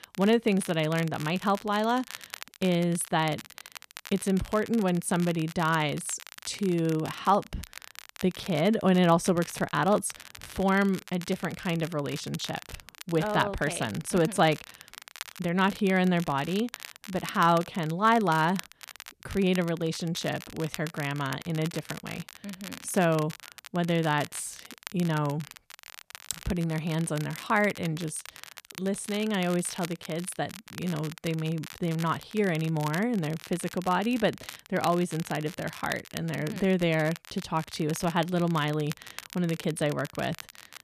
one of the things that I learned that might help Lila is that it's important when somebody dies to help the kid, and it also works for adults, form a different kind of relationship with that person. So Mm -hmm. it's like they're not here in their body, but how can Lila create a relationship with her grandma in a different way? Mm -hmm. So whether that's you know putting their hands on their heart and just listening, I always tell the kids that you know they may they're not here anymore in their physical body, but they're always inside of their heart and they're mm-hmm. they're there to talk to. So I had little Miley, one of the kids I work with.